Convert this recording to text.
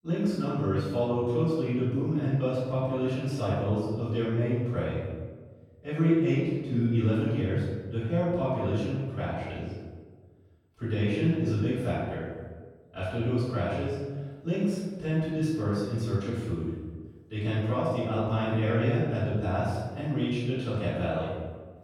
Lynx numbers follow closely the boom and bust population cycles of their main prey. Every 8 to 11 years the hare population crashes. Predation is a big factor. After those crashes, lynx tend to disperse in search of food. They can cross the alpine area at the pass and reach the Chilkat Valley.